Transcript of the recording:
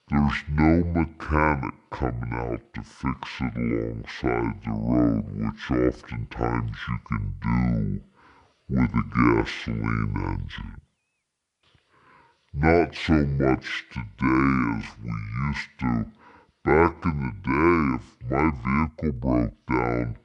there's no mechanic coming out to fix it alongside the road, which oftentimes you can do with a gasoline engine not so much today as we used to back in the day if my vehicle broke down